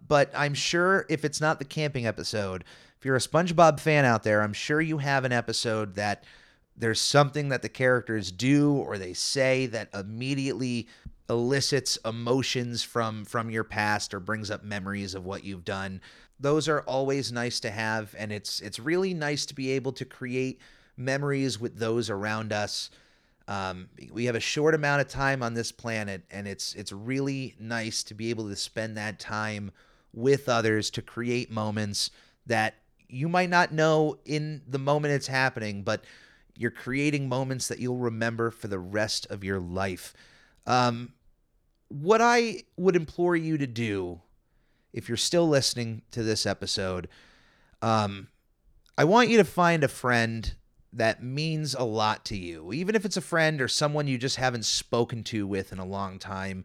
but i'm sure if it's not the camping episode if you're a spongebob fan out there i'm sure you have an episode that there's something that the characters do or they say that immediately elicits emotions from from your past or brings up memories of what you've done those are always nice to have and it's it's really nice to be able to create memories with those around us. Um, we have a short amount of time on this planet and it's it's really nice to be able to spend that time with others to create moments that you might not know in the moment it's happening, but you're creating moments that you'll remember for the rest of your life. Um, what I would implore you to do, if you're still listening to this episode, um, I want you to find a friend that means a lot to you. Even if it's a friend or someone you just haven't spoken to with in a long time,